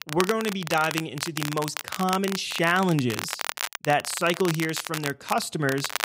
we're going to be diving into the most common challenges that Cycle hears from their customers